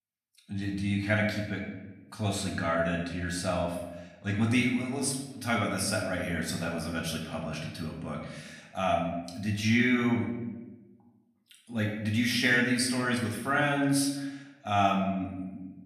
do, do you kind of keep it closely guarded to yourself like with the let's talk about this set right here so that was eventually published into a book um did you like did you share these stories with friends? um